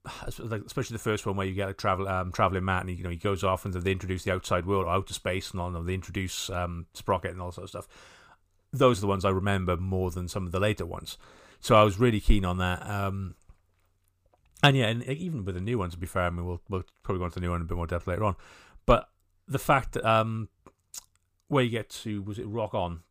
the especially the first one where you get a travel um, traveling mountain, you know, he goes off and they introduce the outside world, or outer space, and and they introduce um, sprocket and all that sort of stuff. Those are the ones I remember more than some of the later ones. So I was really keen on that. Um, and yeah, and even with the new ones, to be fair, I mean, we will we'll probably go into the new one in a bit more depth later on. The fact that, um, where you get to, was it Rock On,